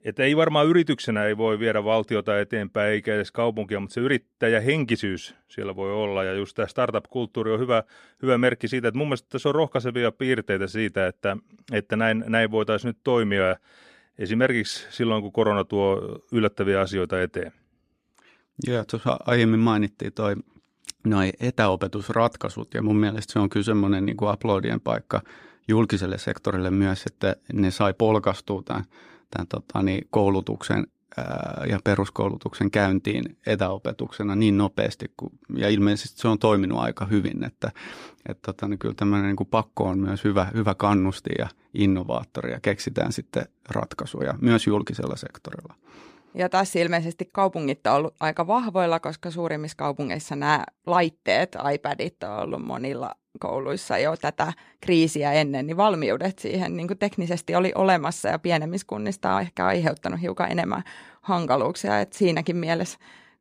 ei varmaan yrityksenä ei voi viedä valtiota eteenpäin eikä edes kaupunkia, mutta se yrittäjähenkisyys siellä voi olla. Ja just tämä startup-kulttuuri on hyvä, hyvä merkki siitä, että mun mielestä tässä on rohkaisevia piirteitä siitä, että, että näin, näin voitaisiin nyt toimia ja esimerkiksi silloin, kun korona tuo yllättäviä asioita eteen. Joo, tuossa aiemmin mainittiin tuo, noi etäopetusratkaisut ja mun mielestä se on kyllä semmoinen niin uploadien paikka julkiselle sektorille myös, että ne sai polkastua tämän, tämän totani, koulutuksen ää, ja peruskoulutuksen käyntiin etäopetuksena niin nopeasti. Kun, ja ilmeisesti se on toiminut aika hyvin, että et, totani, kyllä niin kuin pakko on myös hyvä, hyvä kannusti ja innovaattori ja keksitään sitten ratkaisuja myös julkisella sektorilla. Ja tässä ilmeisesti kaupungit on ollut aika vahvoilla, koska suurimmissa kaupungeissa nämä laitteet, iPadit on ollut monilla kouluissa jo tätä kriisiä ennen, niin valmiudet siihen niin teknisesti oli olemassa ja pienemmissä kunnissa on ehkä aiheuttanut hiukan enemmän hankaluuksia. Et siinäkin mielessä